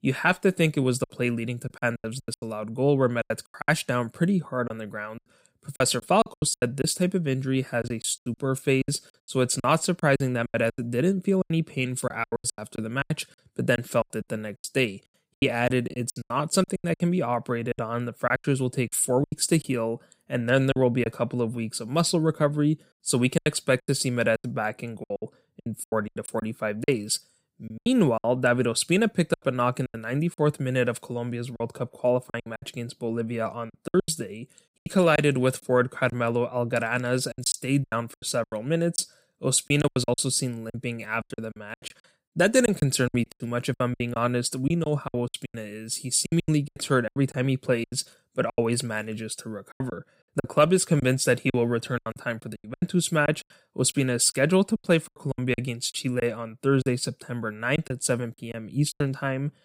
You have to think it was the play leading to Pandev's disallowed goal, where Medet crashed down pretty hard on the ground professor falco said this type of injury has a stupor phase so it's not surprising that medet didn't feel any pain for hours after the match but then felt it the next day he added it's not something that can be operated on the fractures will take four weeks to heal and then there will be a couple of weeks of muscle recovery so we can expect to see medet back in goal in 40 to 45 days Meanwhile, David Ospina picked up a knock in the 94th minute of Colombia's World Cup qualifying match against Bolivia on Thursday. He collided with Ford Carmelo Algaranas and stayed down for several minutes. Ospina was also seen limping after the match. That didn't concern me too much if I'm being honest. We know how Ospina is. He seemingly gets hurt every time he plays, but always manages to recover. The club is convinced that he will return on time for the Juventus match. Ospina is scheduled to play for Colombia against Chile on Thursday, September 9th at 7pm Eastern Time.